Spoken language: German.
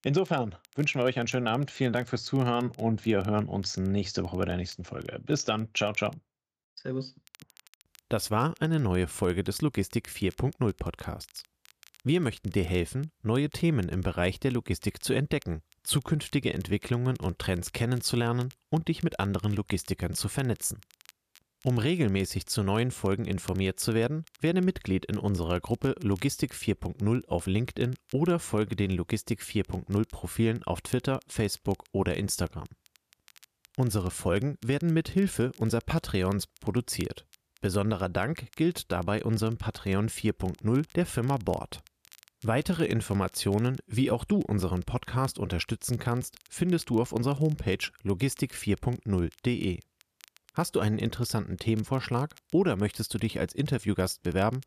Insofern wünschen wir euch einen schönen Abend, vielen Dank fürs Zuhören und wir hören uns nächste Woche bei der nächsten Folge. Bis dann, ciao, ciao. Servus. Das war eine neue Folge des Logistik 4.0 Podcasts. Wir möchten dir helfen, neue Themen im Bereich der Logistik zu entdecken, zukünftige Entwicklungen und Trends kennenzulernen und dich mit anderen Logistikern zu vernetzen. Um regelmäßig zu neuen Folgen informiert zu werden, werde Mitglied in unserer Gruppe Logistik 4.0 auf LinkedIn oder folge den Logistik 4.0 Profilen auf Twitter, Facebook oder Instagram. Unsere Folgen werden mit Hilfe unserer Patreons produziert. Besonderer Dank gilt dabei unserem Patreon 4.0 der Firma BORD. Weitere Informationen, wie auch du unseren Podcast unterstützen kannst, findest du auf unserer Homepage logistik4.0.de. Hast du einen interessanten Themenvorschlag oder möchtest du dich als Interviewgast bewerben?